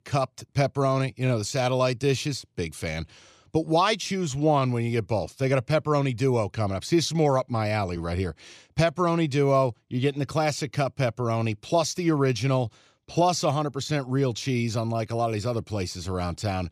cupped pepperoni, you know, the satellite dishes, big fan. But why choose one when you get both? They got a pepperoni duo coming up. See, this is more up my alley right here. Pepperoni duo, you're getting the classic cup pepperoni plus the original plus 100% real cheese, unlike a lot of these other places around town.